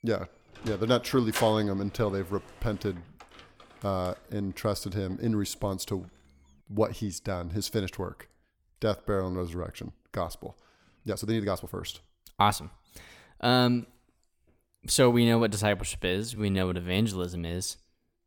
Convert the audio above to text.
Yeah. Yeah. They're not truly following him until they've repented uh, and trusted him in response to what he's done, his finished work death, burial, and resurrection, gospel. Yeah, so they need the gospel first. Awesome. Um, so we know what discipleship is. We know what evangelism is.